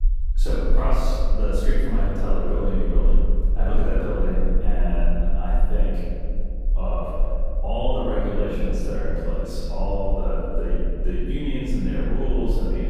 so across the street from my hotel they're building a new building. I look at that building and I think of. All the regulations that are in place, all the, the the unions and their rules and the